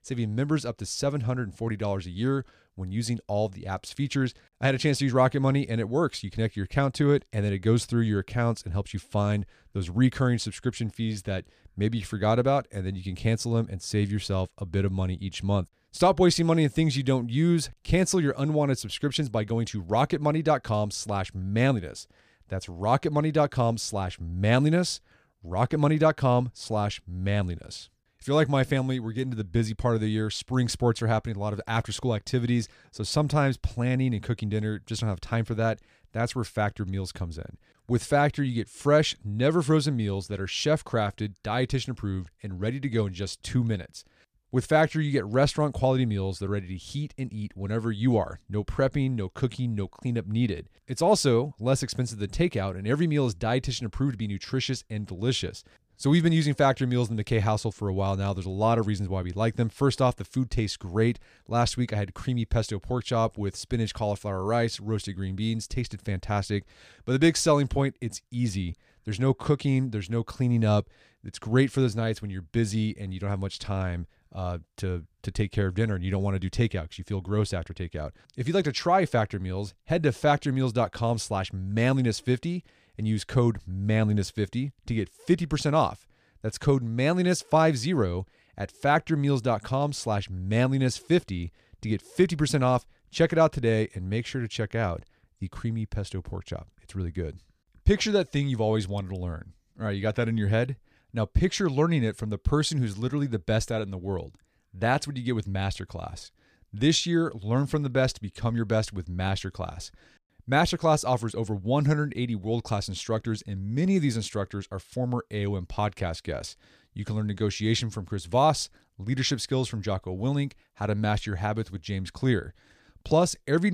saving members up to $740 a year when using all of the app's features. I had a chance to use Rocket Money and it works. You connect your account to it, and then it goes through your accounts and helps you find those recurring subscription fees that maybe you forgot about, and then you can cancel them and save yourself a bit of money each month stop wasting money on things you don't use cancel your unwanted subscriptions by going to rocketmoney.com slash manliness that's rocketmoney.com slash manliness rocketmoney.com slash manliness if you're like my family we're getting to the busy part of the year spring sports are happening a lot of after school activities so sometimes planning and cooking dinner just don't have time for that that's where factor meals comes in with factor you get fresh never frozen meals that are chef crafted dietitian approved and ready to go in just two minutes with Factory, you get restaurant quality meals that are ready to heat and eat whenever you are. No prepping, no cooking, no cleanup needed. It's also less expensive than takeout, and every meal is dietitian approved to be nutritious and delicious. So we've been using factory meals in the McKay household for a while now. There's a lot of reasons why we like them. First off, the food tastes great. Last week I had creamy pesto pork chop with spinach, cauliflower rice, roasted green beans, tasted fantastic. But the big selling point, it's easy. There's no cooking. There's no cleaning up. It's great for those nights when you're busy and you don't have much time uh, to, to take care of dinner, and you don't want to do takeout because you feel gross after takeout. If you'd like to try Factor Meals, head to FactorMeals.com/manliness50 and use code Manliness50 to get 50% off. That's code Manliness50 at FactorMeals.com/manliness50 to get 50% off. Check it out today, and make sure to check out the creamy pesto pork chop. It's really good. Picture that thing you've always wanted to learn. All right, you got that in your head? Now picture learning it from the person who's literally the best at it in the world. That's what you get with Masterclass. This year, learn from the best to become your best with Masterclass. Masterclass offers over 180 world class instructors, and many of these instructors are former AOM podcast guests. You can learn negotiation from Chris Voss, leadership skills from Jocko Willink, how to master your habits with James Clear. Plus, every